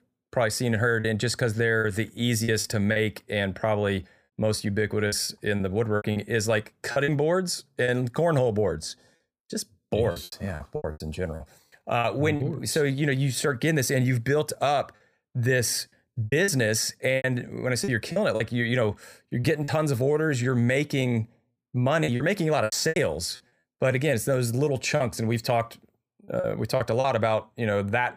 probably seen and heard, and just because they're the easiest to make and probably most ubiquitous in the woodworking is like cutting boards and cornhole boards. Just boards. Oof. Yeah, boards in general. Uh when so you know, you start getting this and you've built up this Business and when I say you're killing it, like you you know you're getting tons of orders, you're making money, you're making a lot of sales. But again, it's those little chunks. And we've talked uh, we talked a lot about you know that